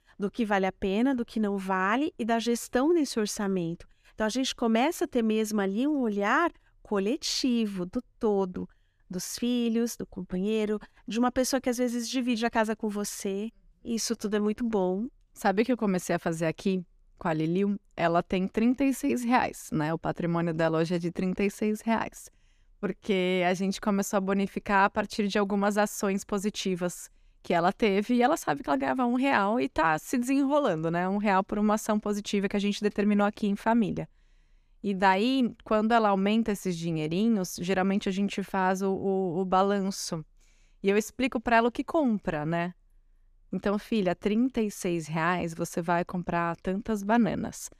do que vale a pena, do que não vale e da gestão nesse orçamento. Então a gente começa a ter mesmo ali um olhar coletivo do todo, dos filhos, do companheiro, de uma pessoa que às vezes divide a casa com você. Isso tudo é muito bom. Sabe o que eu comecei a fazer aqui com a Lilium? Ela tem R$ 36, reais, né? O patrimônio da loja é de 36 36, porque a gente começou a bonificar a partir de algumas ações positivas que ela teve e ela sabe que ela ganhava um real e tá se desenrolando, né? Um real por uma ação positiva que a gente determinou aqui em família. E daí, quando ela aumenta esses dinheirinhos, geralmente a gente faz o, o, o balanço e eu explico para ela o que compra, né? Então, filha, R$ e você vai comprar tantas bananas.